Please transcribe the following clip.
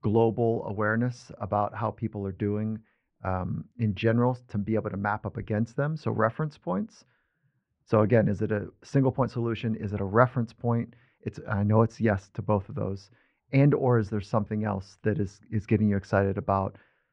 global awareness about how people are doing um, in general to be able to map up against them? So reference points. So again, is it a single point solution? Is it a reference point? It's. I know it's yes to both of those, and or is there something else that is is getting you excited about